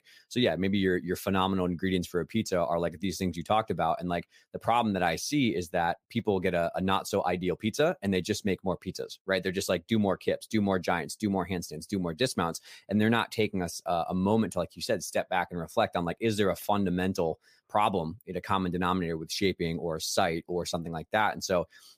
so yeah, maybe your your phenomenal ingredients for a pizza are like these things you talked about. And like the problem that I see is that people get a, a not so ideal pizza and they just make more pizzas, right? They're just like, do more kips, do more giants, do more handstands, do more dismounts. And they're not taking us a, a moment to, like you said, step back and reflect on like, is there a fundamental problem in a common denominator with shaping or sight or something like that? And so,